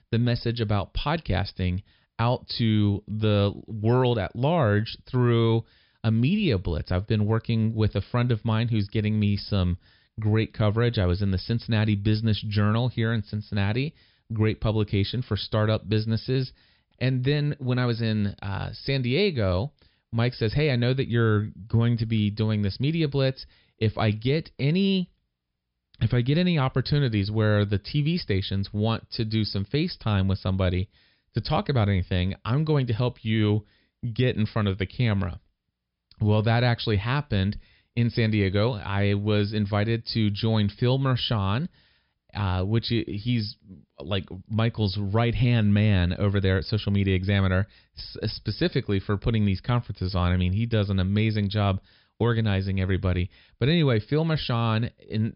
the message about podcasting out to the world at large through a media blitz. I've been working with a friend of mine who's getting me some great coverage i was in the cincinnati business journal here in cincinnati great publication for startup businesses and then when i was in uh, san diego mike says hey i know that you're going to be doing this media blitz if i get any if i get any opportunities where the tv stations want to do some facetime with somebody to talk about anything i'm going to help you get in front of the camera well that actually happened in san diego i was invited to join phil Marchand, uh, which he's like michael's right-hand man over there at social media examiner specifically for putting these conferences on i mean he does an amazing job organizing everybody but anyway phil marshawn